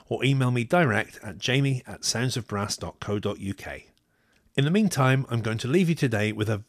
or email me direct at jamie at soundsofbrass.co.uk. In the meantime, I'm going to leave you today with a